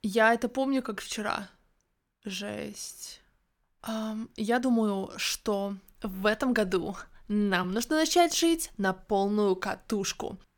Я это помню, как вчера. Жесть. Um, я думаю, что в этом году нам нужно начать жить на полную катушку